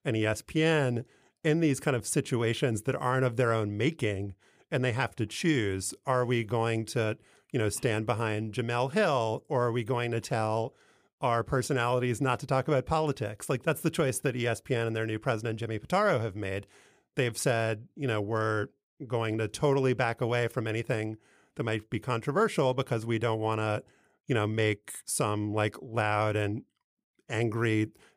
and ESPN in these kind of situations that aren't of their own making and they have to choose are we going to, you know, stand behind Jamel Hill or are we going to tell? Our personalities not to talk about politics. Like, that's the choice that ESPN and their new president, Jimmy Pitaro, have made. They've said, you know, we're going to totally back away from anything that might be controversial because we don't want to, you know, make some like loud and angry